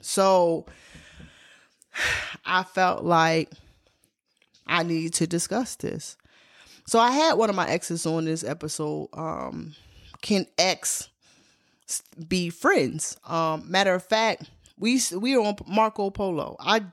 So I felt like I needed to discuss this. So I had one of my exes on this episode. Um, can ex be friends? Um, matter of fact, we we are on Marco Polo. I